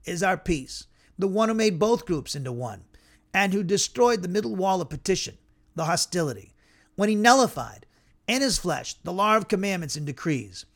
is our peace, the one who made both groups into one, and who destroyed the middle wall of petition, the hostility. When he nullified in his flesh the law of commandments and decrees,